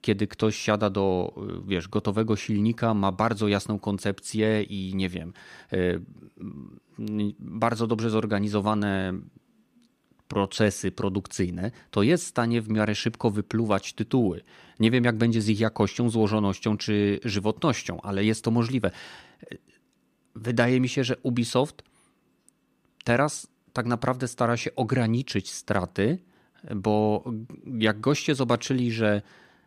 kiedy ktoś siada do wiesz, gotowego silnika, ma bardzo jasną koncepcję i nie wiem, bardzo dobrze zorganizowane procesy produkcyjne, to jest w stanie w miarę szybko wypluwać tytuły. Nie wiem, jak będzie z ich jakością, złożonością czy żywotnością, ale jest to możliwe. Wydaje mi się, że Ubisoft teraz tak naprawdę stara się ograniczyć straty. Bo jak goście zobaczyli, że